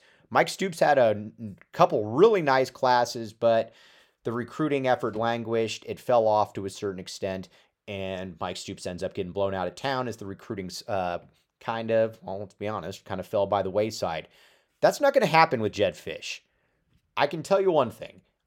Mike Stoops had a n- couple really nice classes, but the recruiting effort languished. It fell off to a certain extent. And Mike Stoops ends up getting blown out of town as the recruiting uh, kind of, well, let's be honest, kind of fell by the wayside. That's not going to happen with Jed Fish. I can tell you one thing